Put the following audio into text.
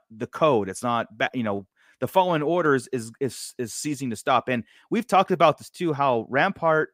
the code it's not ba- you know the fallen orders is is is ceasing to stop and we've talked about this too how rampart